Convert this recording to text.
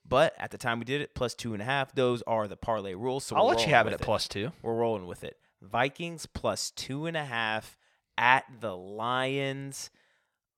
but at the time we did it plus two and a half those are the parlay rules so we're i'll let you have it at plus it. two we're rolling with it vikings plus two and a half at the lions